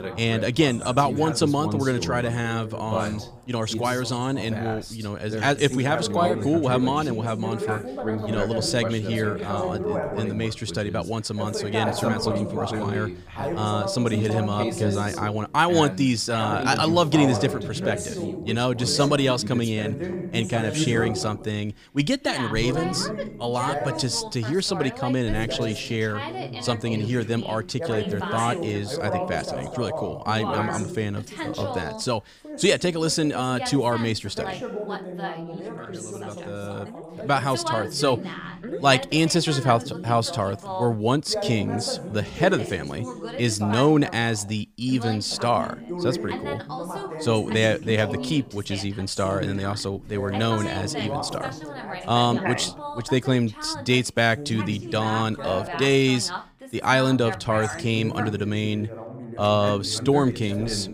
And again, about once a month, we're going to try to have um, you know our squires on, and we'll you know as, as if we have a squire, cool, we'll have them on, and we'll have them on for you know a little segment here uh, in the Maestro Study about once a month. So again, Sir Matt's looking for a squire. Uh, somebody hit him up because I, I want I want these. Uh, I, I love getting this different perspective. You know, just somebody else coming in and kind of sharing something. We get that in Ravens a lot, but to to hear somebody come in and actually share. Something and hear them articulate their thought is I think fascinating. It's really cool. I, I'm, right. I'm a fan of, of that. So so yeah, take a listen uh, to our Maester study. Let me just read here a little bit about the mm-hmm. about House Tarth. So, mm-hmm. like ancestors of House House Tarth were once kings. The head of the family is known as the Even Star. So that's pretty cool. So mm-hmm. they they have the keep which is Even Star, and then they also they were known as Even Star, um, okay. which which they claim dates back to the dawn of days. The island of Tarth came under the domain of Storm Kings